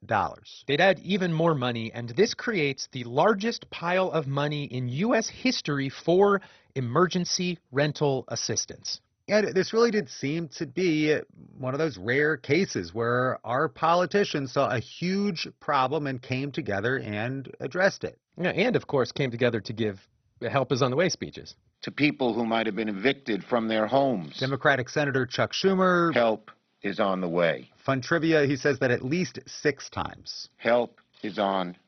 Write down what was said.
They'd add even more money, and this creates the largest pile of money in US history for emergency rental assistance. And yeah, this really did seem to be one of those rare cases where our politicians saw a huge problem and came together and addressed it. Yeah, and of course came together to give help is on the way speeches to people who might have been evicted from their homes. Democratic Senator Chuck Schumer, help is on the way. Fun trivia, he says that at least 6 times. Help is on